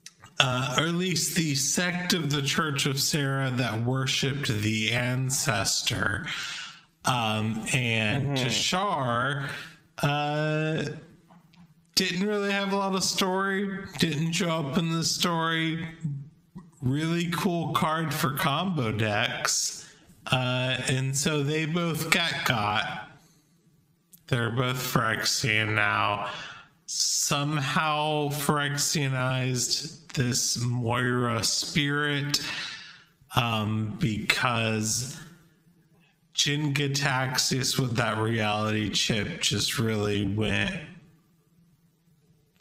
uh, or at least the sect of the Church of Sarah that worshiped the Ancestor um, and mm-hmm. Tishar, uh didn't really have a lot of story, didn't show up in the story. Really cool card for combo decks. Uh, and so they both got got. They're both Phyrexian now. Somehow Phyrexianized this Moira spirit um, because Jin with that reality chip just really went